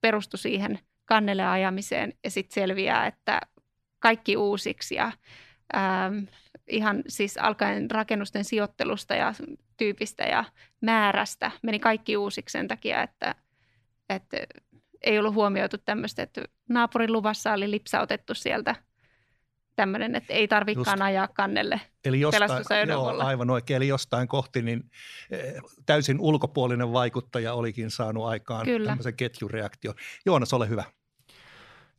perustu siihen kannelle ajamiseen ja sit selviää, että kaikki uusiksi ja ää, ihan siis alkaen rakennusten sijoittelusta ja tyypistä ja määrästä meni kaikki uusiksi sen takia, että, että ei ollut huomioitu tämmöistä, että naapurin luvassa oli lipsautettu sieltä tämmöinen, että ei tarvitsekaan ajaa kannelle eli jostain, joo, joo, Aivan oikein, eli jostain kohti niin, eh, täysin ulkopuolinen vaikuttaja olikin saanut aikaan Kyllä. tämmöisen ketjureaktion. Joonas, ole hyvä.